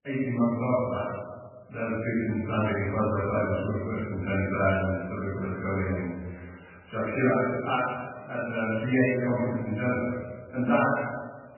18 months after that, there was putin standing side by side with george bush and tony blair and silvio berlusconi and jacques chirac at, at the g8 conference in geneva. And that,